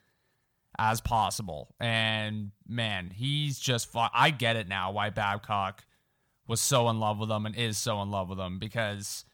as possible, and man, he's just. Fu- I get it now. Why Babcock? was so in love with him and is so in love with him because